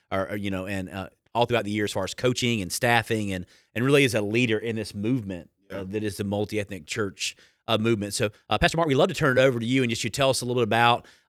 or, you know and uh, all throughout the years as far as coaching and staffing and and really is a leader in this movement uh, that is a multi-ethnic church a movement. So, uh, Pastor Mark, we'd love to turn it over to you and just you tell us a little bit about,